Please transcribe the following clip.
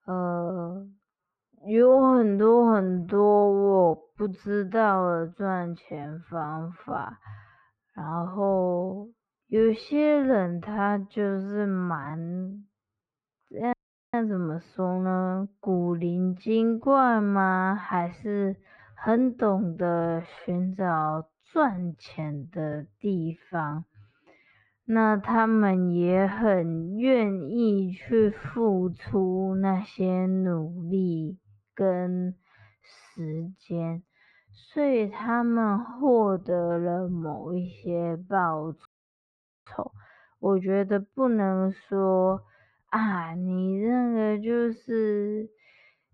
呃，有很多很多我不知道的赚钱方法。然后有些人他就是蛮。那怎么说呢？古灵精怪吗？还是很懂得寻找赚钱的地方。那他们也很愿意去付出那些努力跟时间，所以他们获得了某一些报酬。我觉得不能说啊，你认个就是